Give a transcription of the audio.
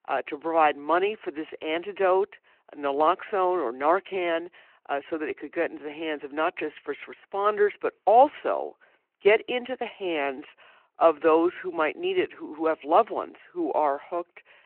uh, to provide money for this antidote. Naloxone or Narcan, uh, so that it could get into the hands of not just first responders, but also get into the hands of those who might need it, who, who have loved ones who are hooked